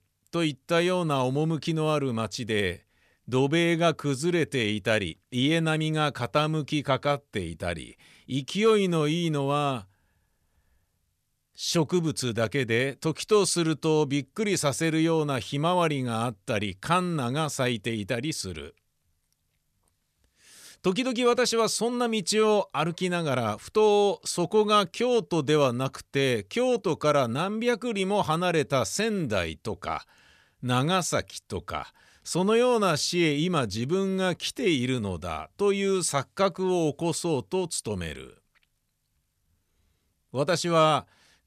といったような趣のある町で土塀がくずれていたり家並みが傾きかかっていたり勢いのいいのは植物だけで時とするとびっくりさせるようなひまわりがあったりかんながさいていたりする。時々私はそんな道を歩きながらふとそこが京都ではなくて京都から何百里も離れた仙台とか長崎とかそのような市へ今自分が来ているのだという錯覚を起こそうと努める私は